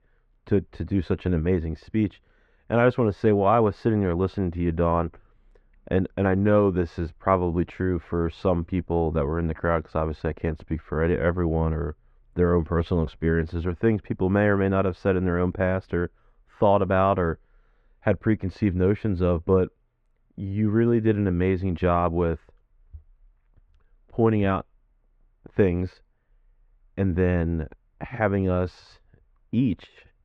to to do such an amazing speech and I just want to say while I was sitting there listening to you Don and and I know this is probably true for some people that were in the crowd because obviously I can't speak for everyone or their own personal experiences or things people may or may not have said in their own past or thought about or had preconceived notions of but, you really did an amazing job with pointing out things and then having us each